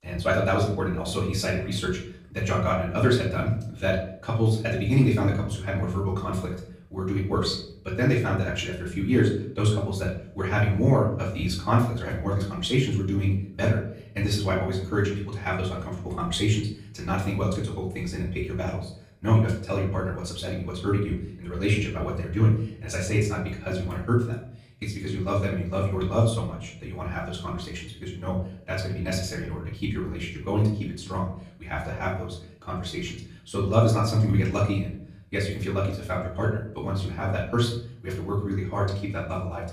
And so I thought that was important and also he cited research that John Gottman and others had done that couples at the beginning they found that couples who had more verbal conflict were doing worse. But then they found that actually after a few years those couples that we're having more of these conflicts or having more of these conversations, we're doing better. And this is why I'm always encouraging people to have those uncomfortable conversations, to not think, well, it's good to hold things in and pick your battles. No, you have to tell your partner what's upsetting you, what's hurting you in the relationship about what they're doing. And as I say, it's not because you want to hurt them, it's because you love them and you love your love so much that you want to have those conversations because you know. That's going to be necessary in order to keep your relationship going to keep it strong. We have to have those conversations. So, love is not something we get lucky in. Yes, you can feel lucky to have found your partner, but once you have that person, we have to work really hard to keep that love alive, to